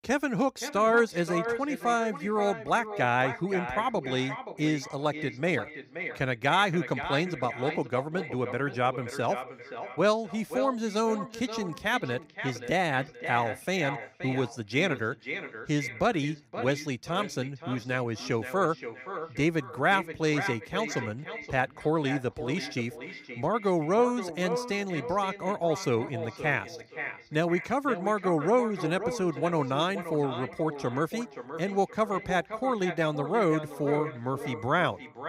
Kevin Hook stars as a 25-year-old black guy who improbably is elected mayor. Can a guy who complains about local government do a better job himself? Well, he forms his own kitchen cabinet. His dad, Al Fan, who was the janitor... His buddy, Wesley Thompson, who's now his chauffeur, David Graff plays a councilman, Pat Corley, the police chief, Margot Rose, and Stanley Brock are also in the cast. Now, we covered Margot Rose in episode 109 for Report to Murphy, and we'll cover Pat Corley down the road for Murphy Brown.